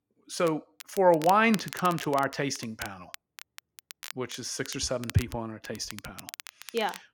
so, for a wine to come to our tasting panel, which is six or seven people on our tasting panel, yeah,